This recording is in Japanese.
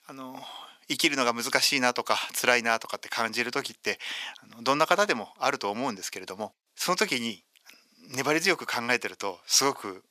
あの生きるのが難しいなとか辛いなとかって感じる時ってどんな方でもあると思うんですけれどもその時に粘り強く考えてるとすごく